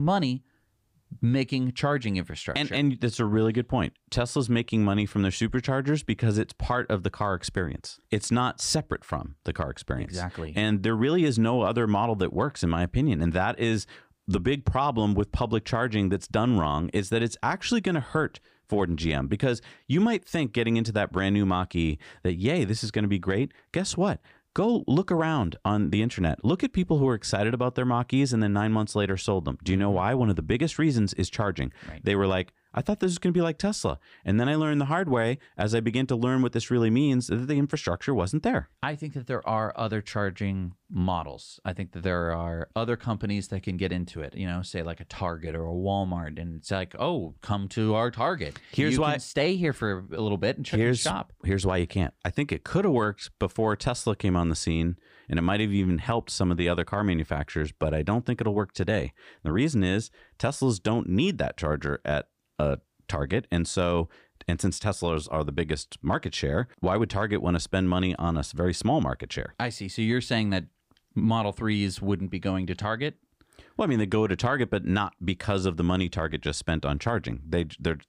money, making charging infrastructure. And, and, and that's a really good point. Tesla's making money from their superchargers because it's part of the car experience. It's not separate from the car experience. Exactly. And there really is no other model that works, in my opinion. And that is. The big problem with public charging that's done wrong is that it's actually going to hurt Ford and GM because you might think getting into that brand new Mach E that, yay, this is going to be great. Guess what? Go look around on the internet. Look at people who are excited about their Mach and then nine months later sold them. Do you know why? One of the biggest reasons is charging. Right. They were like, I thought this was going to be like Tesla. And then I learned the hard way as I began to learn what this really means is that the infrastructure wasn't there. I think that there are other charging models. I think that there are other companies that can get into it, you know, say like a Target or a Walmart. And it's like, oh, come to our Target. Here's you can why. Stay here for a little bit and check your shop. Here's why you can't. I think it could have worked before Tesla came on the scene and it might have even helped some of the other car manufacturers, but I don't think it'll work today. And the reason is Teslas don't need that charger at uh, Target, and so, and since Teslas are the biggest market share, why would Target want to spend money on a very small market share? I see. So you're saying that Model Threes wouldn't be going to Target? Well, I mean, they go to Target, but not because of the money Target just spent on charging. They they're